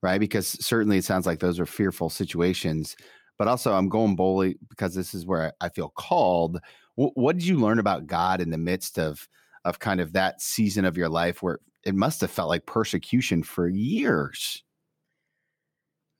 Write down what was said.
right because certainly it sounds like those are fearful situations but also I'm going boldly because this is where I, I feel called w- what did you learn about God in the midst of of kind of that season of your life where it must have felt like persecution for years